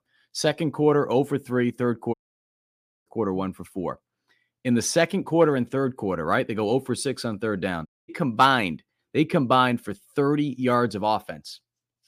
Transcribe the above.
Second quarter, zero for three. Third quarter, Fourth quarter, one for four. In the second quarter and third quarter, right, they go zero for six on third down. combined. They combined for thirty yards of offense.